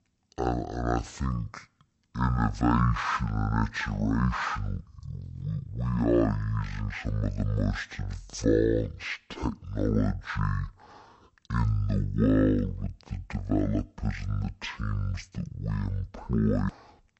and, and I think innovation and iteration. We are using some of the most advanced technology. In the world with the developers and the teams that we employ.